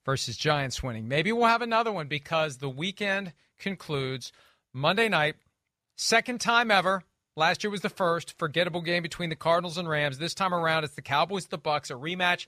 versus giants winning maybe we'll have another one because the weekend concludes monday night second time ever last year was the first forgettable game between the cardinals and rams this time around it's the cowboys the bucks a rematch